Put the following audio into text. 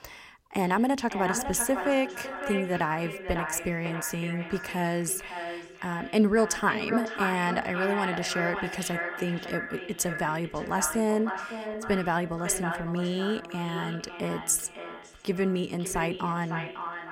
And I'm going to talk about a specific thing that I've been experiencing because um, in real time. And I really wanted to share it because I think it, it's a valuable lesson. It's been a valuable lesson for me, and it's given me insight on